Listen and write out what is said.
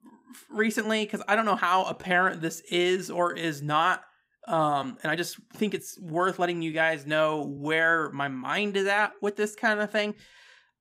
recently because i don't know how apparent this is or is not um, and I just think it's worth letting you guys know where my mind is at with this kind of thing.